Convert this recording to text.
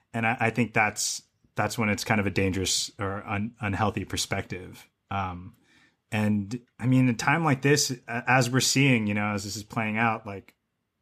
and I, I think that's that's when it's kind of a dangerous or un, unhealthy perspective. Um, and I mean, in a time like this, as we're seeing, you know, as this is playing out, like